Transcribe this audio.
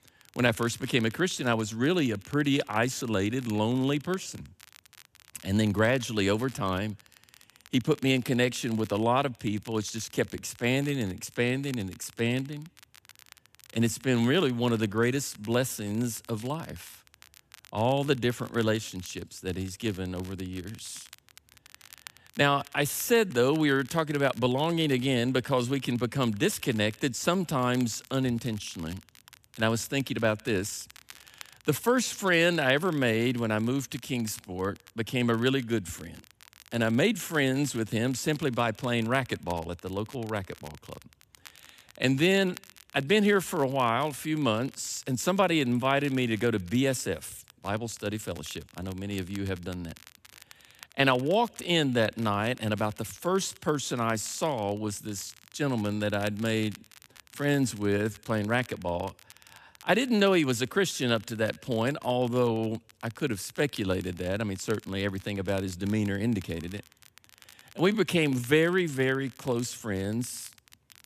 When I first became a Christian, I was really a pretty isolated, lonely person. And then gradually over time, he put me in connection with a lot of people. It's just kept expanding and expanding and expanding. And it's been really one of the greatest blessings of life all the different relationships that he's given over the years. Now, I said though, we were talking about belonging again because we can become disconnected, sometimes unintentionally. And I was thinking about this. The first friend I ever made when I moved to Kingsport became a really good friend. And I made friends with him simply by playing racquetball at the local racquetball club. And then I'd been here for a while, a few months, and somebody had invited me to go to BSF, Bible Study Fellowship. I know many of you have done that. And I walked in that night, and about the first person I saw was this gentleman that I'd made friends with playing racquetball. I didn't know he was a Christian up to that point, although I could have speculated that. I mean, certainly everything about his demeanor indicated it. And we became very, very close friends,